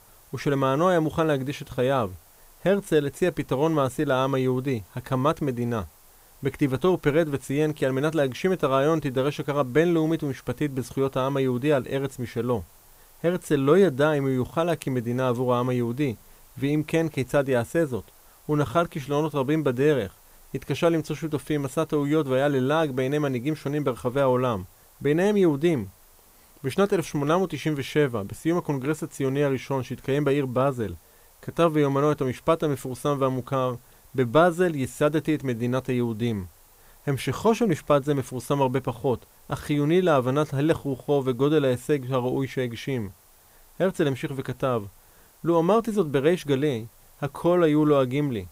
ושלמענו היה מוכן להקדיש את חייו. הרצל הציע פתרון מעשי לעם היהודי, הקמת מדינה. בכתיבתו הוא פירט וציין כי על מנת להגשים את הרעיון תידרש הכרה בינלאומית ומשפטית בזכויות העם היהודי על ארץ משלו. הרצל לא ידע אם הוא יוכל להקים מדינה עבור העם היהודי, ואם כן, כיצד יעשה זאת. הוא נחל כישלונות רבים בדרך, התקשה למצוא שותפים, עשה טעויות והיה ללעג בעיני מנהיגים שונים ברחבי העולם, ביניהם יהודים. בשנת 1897, בסיום הקונגרס הציוני הראשון שהתקיים בעיר באזל, כתב ביומנו את המשפט המפורסם והמוכר בבאזל ייסדתי את מדינת היהודים. המשכו של משפט זה מפורסם הרבה פחות, אך חיוני להבנת הלך רוחו וגודל ההישג הראוי שהגשים. הרצל המשיך וכתב, לו אמרתי זאת בריש גלי, הכל היו לועגים לא לי.